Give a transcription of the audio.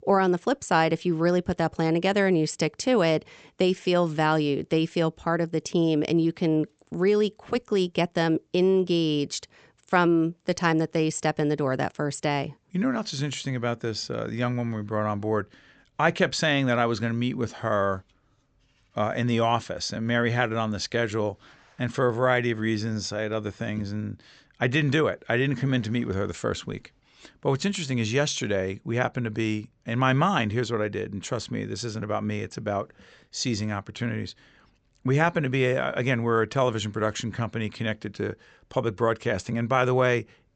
Or on the flip side, if you really put that plan together and you stick to it, they feel valued, they feel part of the team, and you can really quickly get them engaged. From the time that they step in the door that first day. You know what else is interesting about this? Uh, the young woman we brought on board, I kept saying that I was going to meet with her uh, in the office, and Mary had it on the schedule. And for a variety of reasons, I had other things, and I didn't do it. I didn't come in to meet with her the first week. But what's interesting is yesterday, we happened to be in my mind, here's what I did, and trust me, this isn't about me, it's about seizing opportunities. We happen to be a, again. We're a television production company connected to public broadcasting. And by the way,